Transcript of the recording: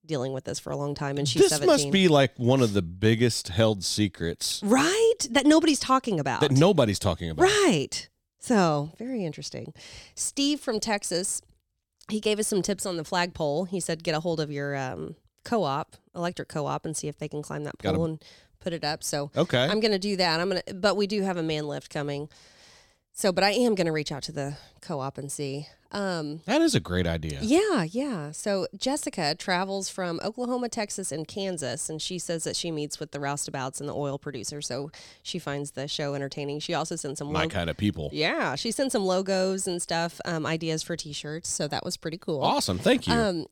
dealing with this for a long time, and she's 17. This 17. must be like one of the biggest held secrets, right? That nobody's talking about. That nobody's talking about, right? So, very interesting. Steve from Texas, he gave us some tips on the flagpole. He said, Get a hold of your um, co op, electric co op, and see if they can climb that pole a- and put it up. So, okay, I'm gonna do that. I'm gonna, but we do have a man lift coming. So, but I am going to reach out to the co-op and see. Um, that is a great idea. Yeah, yeah. So Jessica travels from Oklahoma, Texas, and Kansas, and she says that she meets with the Roustabouts and the oil producers. So she finds the show entertaining. She also sent some my little, kind of people. Yeah, she sent some logos and stuff, um, ideas for t-shirts. So that was pretty cool. Awesome, thank you. Um,